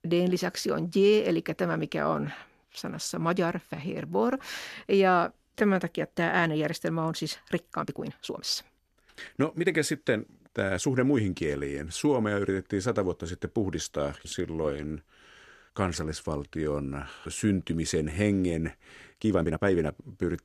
d lisäksi on j, eli tämä mikä on sanassa majar, fehérbor ja tämän takia tämä äänenjärjestelmä on siis rikkaampi kuin Suomessa. No miten sitten tämä suhde muihin kieliin? Suomea yritettiin sata vuotta sitten puhdistaa silloin, kansallisvaltion syntymisen hengen. Kiivaimpina päivinä